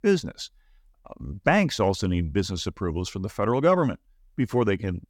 business. Uh, banks also need business approvals from the federal government before they can